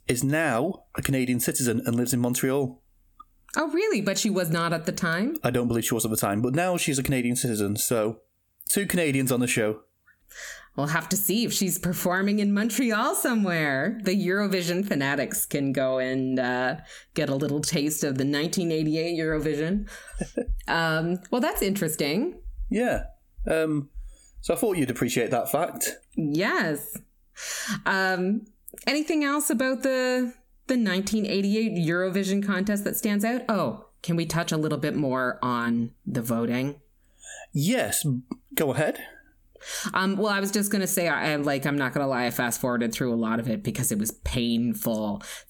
is now a canadian citizen and lives in montreal oh really but she was not at the time i don't believe she was at the time but now she's a canadian citizen so Two Canadians on the show. We'll have to see if she's performing in Montreal somewhere. The Eurovision fanatics can go and uh, get a little taste of the 1988 Eurovision. um, well, that's interesting. Yeah. Um, so I thought you'd appreciate that fact. Yes. Um, anything else about the the 1988 Eurovision contest that stands out? Oh, can we touch a little bit more on the voting? Yes go ahead um, well i was just going to say I, I like i'm not going to lie i fast forwarded through a lot of it because it was painful